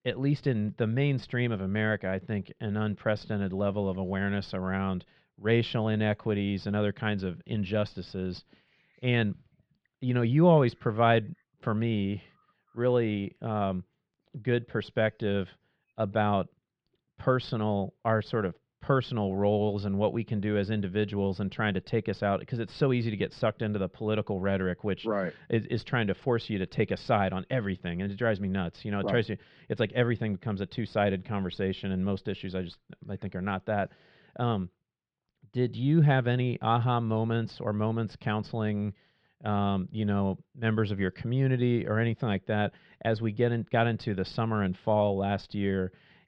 at least in the mainstream of America, I think an unprecedented level of awareness around racial inequities and other kinds of injustices and you know you always provide for me really um, good perspective about personal, our sort of personal roles and what we can do as individuals and trying to take us out because it's so easy to get sucked into the political rhetoric, which right. is, is trying to force you to take a side on everything. And it drives me nuts. You know, right. it tries to, it's like everything becomes a two-sided conversation. And most issues I just, I think are not that. Um, did you have any aha moments or moments counseling, um, you know, members of your community or anything like that as we get in, got into the summer and fall last year?